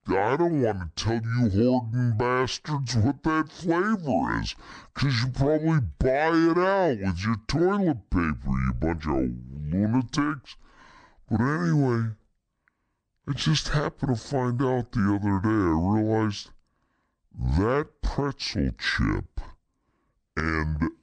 to i don't want to tell you hoarding bastards what that flavor is because you probably buy it out with your toilet paper you bunch of lunatics but anyway i just happened to find out the other day i realized that pretzel chip and